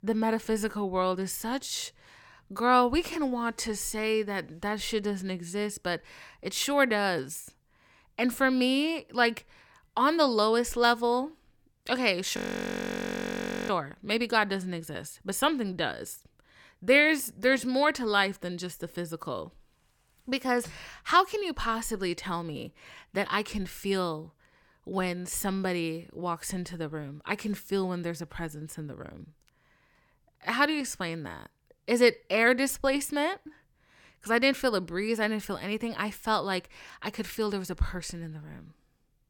the metaphysical world is such girl we can want to say that that shit doesn't exist but it sure does and for me like on the lowest level okay sure maybe god doesn't exist but something does there's there's more to life than just the physical because, how can you possibly tell me that I can feel when somebody walks into the room? I can feel when there's a presence in the room. How do you explain that? Is it air displacement? Because I didn't feel a breeze, I didn't feel anything. I felt like I could feel there was a person in the room.